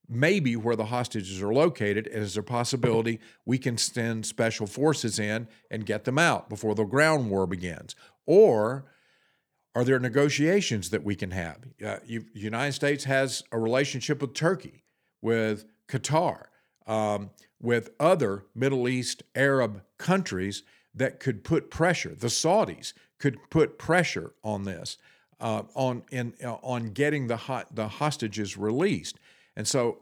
maybe where the hostages are located is there a possibility we can send special forces in and get them out before the ground war begins or are there negotiations that we can have? Uh, you, United States has a relationship with Turkey, with Qatar, um, with other Middle East Arab countries that could put pressure. The Saudis could put pressure on this, uh, on in uh, on getting the hot the hostages released. And so